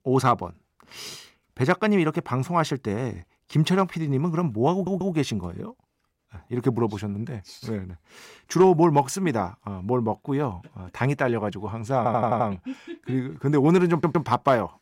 3354번. 배작가님이 이렇게 방송하실 때, 김철영 피디님은 그럼 뭐하고 계신 거예요? 이렇게 물어보셨는데, 주로 뭘 먹습니다. 어, 뭘 먹고요. 어, 당이 딸려가지고 항상. 그 근데 오늘은 좀 바빠요.